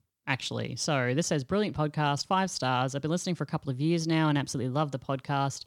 actually. So this says, brilliant podcast, five stars. I've been listening for a couple of years now and absolutely love the podcast.